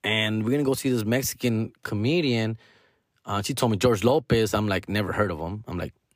and we're gonna go see this Mexican comedian. Uh, she told me George Lopez. I'm like, never heard of him. I'm like,